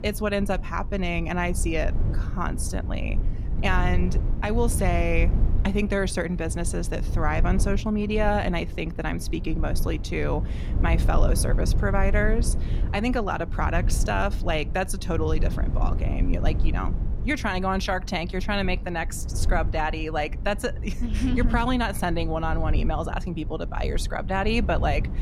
it's what ends up happening and i see it constantly and i will say i think there are certain businesses that thrive on social media and i think that i'm speaking mostly to my fellow service providers i think a lot of product stuff like that's a totally different ballgame you're like you know you're trying to go on Shark Tank. You're trying to make the next scrub daddy. Like that's a, you're probably not sending one-on-one emails asking people to buy your scrub daddy, but like,